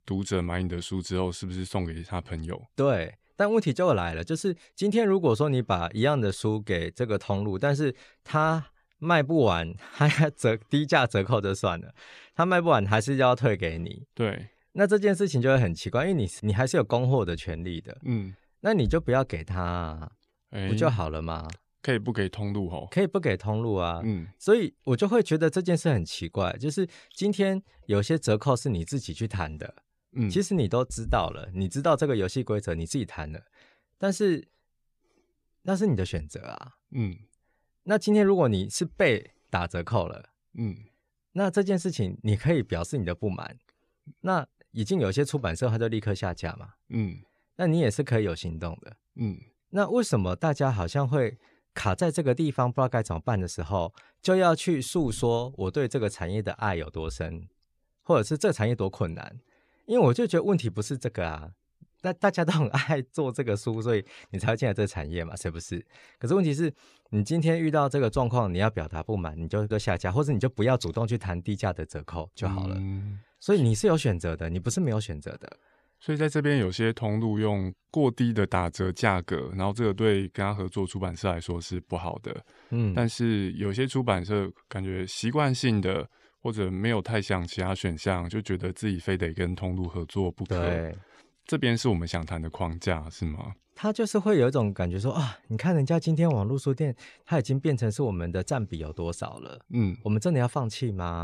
读者买你的书之后是不是送给他朋友，对。但问题就来了，就是今天如果说你把一样的书给这个通路，但是他卖不完，他还折低价折扣就算了，他卖不完还是要退给你，对，那这件事情就会很奇怪，因为你你还是有供货的权利的，嗯，那你就不要给他、啊，不就好了吗、欸？可以不给通路吼？可以不给通路啊，嗯，所以我就会觉得这件事很奇怪，就是今天有些折扣是你自己去谈的。嗯，其实你都知道了，你知道这个游戏规则，你自己谈了。但是那是你的选择啊。嗯，那今天如果你是被打折扣了，嗯，那这件事情你可以表示你的不满。那已经有些出版社，它就立刻下架嘛。嗯，那你也是可以有行动的。嗯，那为什么大家好像会卡在这个地方，不知道该怎么办的时候，就要去诉说我对这个产业的爱有多深，或者是这产业多困难？因为我就觉得问题不是这个啊，那大家都很爱做这个书，所以你才会进来这个产业嘛，是不是？可是问题是，你今天遇到这个状况，你要表达不满，你就多下架，或者你就不要主动去谈低价的折扣就好了、嗯。所以你是有选择的，你不是没有选择的。所以在这边有些通路用过低的打折价格，然后这个对跟他合作出版社来说是不好的。嗯，但是有些出版社感觉习惯性的。或者没有太想其他选项，就觉得自己非得跟通路合作不可。对，这边是我们想谈的框架，是吗？他就是会有一种感觉说啊，你看人家今天网络书店，它已经变成是我们的占比有多少了？嗯，我们真的要放弃吗